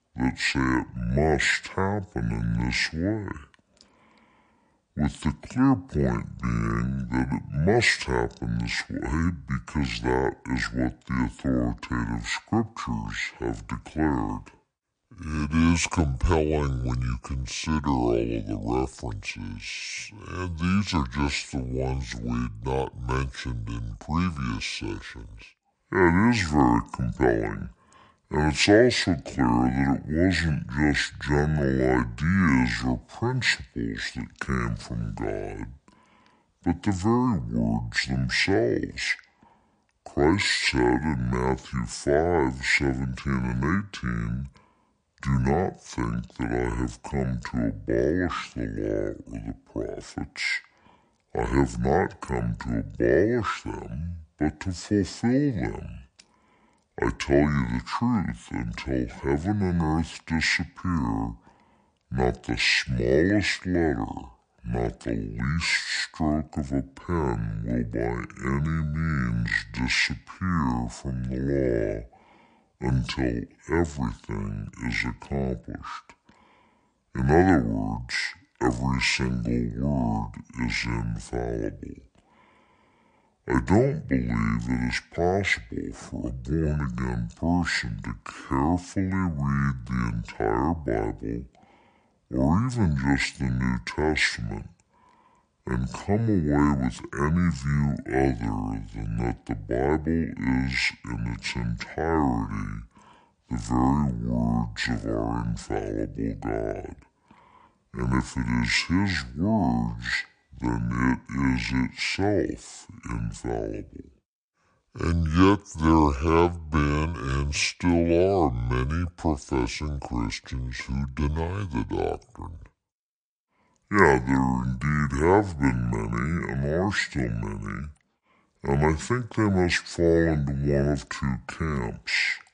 that say it must happen in this way with the clear point being that it must happen this way, because that is what the authoritative scriptures have declared. It is compelling when you consider all of the references, and these are just the ones we'd not mentioned in previous sessions.: yeah, It is very compelling, and it's also clear that it wasn't just general ideas or principles that came from God, but the very words themselves. Christ said in Matthew 5:17 and 18, "Do not think that I have come to abolish the law or the prophets." I have not come to abolish them, but to fulfill them. I tell you the truth, until heaven and earth disappear, not the smallest letter, not the least stroke of a pen will by any means disappear from the law until everything is accomplished. In other words, every single word is infallible. I don't believe it is possible for a born again person to carefully read the entire Bible, or even just the New Testament. And come away with any view other than that the Bible is in its entirety the very words of our infallible God. And if it is his words, then it is itself infallible. And yet there have been and still are many professing Christians who deny the doctrine. Yeah, there indeed have been many and are still many. And I think they must fall into one of two camps